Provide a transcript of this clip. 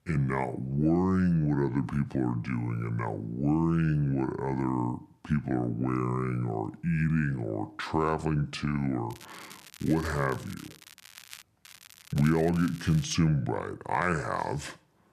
and not worrying what other people are doing and not worrying what other people are wearing or eating or traveling to or what have you. We all get consumed by it. I have.